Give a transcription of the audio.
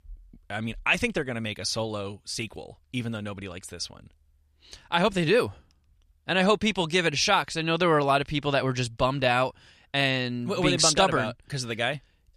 I mean I think they're gonna make a solo sequel even though nobody likes this one I hope they do and I hope people give it a shot cause I know there were a lot of people that were just bummed out and what, they being bummed stubborn out about? cause of the guy